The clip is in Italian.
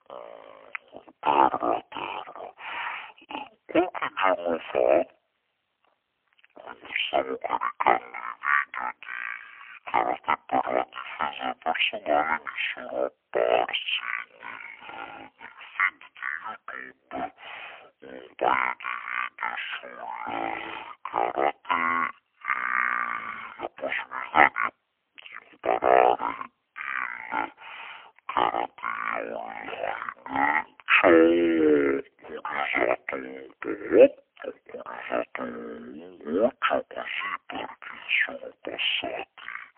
mh, terra terra. Qualche giorno fa Mentre stavo caricando i video di karate per la difesa personale, mi sono apparsi nel, nel feed di YouTube un paio di video sul karate e la possibilità di, di imparare il karate online. Ci ho curiosato un po', ho curiosato un goccio così, perché sono passati